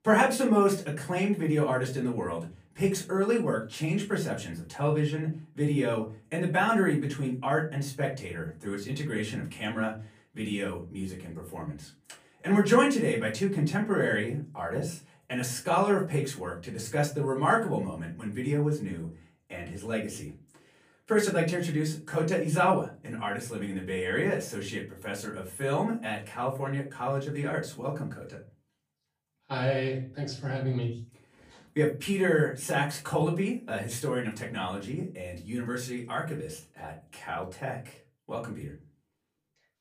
Perhaps the most acclaimed video artist in the world, Paik's early work changed perceptions of television, video, and the boundary between art and spectator through its integration of camera, video, music, and performance. And we're joined today by two contemporary artists and a scholar of Paik's work to discuss the remarkable moment when video was new and his legacy. First, I'd like to introduce Kota Izawa, an artist living in the Bay Area, associate professor of film at California College of the Arts. Welcome, Kota. Hi, thanks for having me. We have Peter Sachs-Kolopi, a historian of technology and university archivist at Caltech. Welcome, Peter.